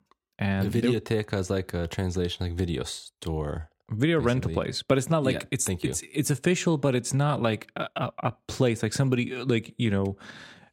and videoteka w- is like a translation like video store video rental place but it's not like yeah, it's, thank you. it's it's official but it's not like a, a place like somebody like you know